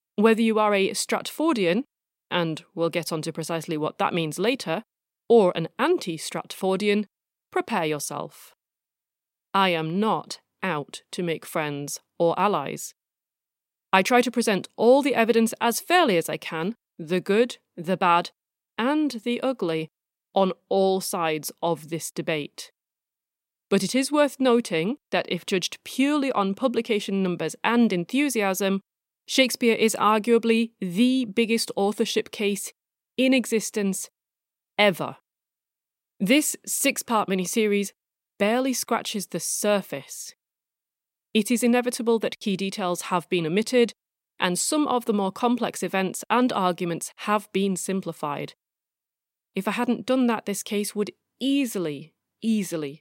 whether you are a Stratfordian, and we'll get on to precisely what that means later, or an anti Stratfordian, prepare yourself. I am not out to make friends or allies. I try to present all the evidence as fairly as I can the good, the bad, and the ugly on all sides of this debate. But it is worth noting that, if judged purely on publication numbers and enthusiasm, Shakespeare is arguably the biggest authorship case in existence ever. This six part miniseries barely scratches the surface. It is inevitable that key details have been omitted, and some of the more complex events and arguments have been simplified. If I hadn't done that, this case would easily, easily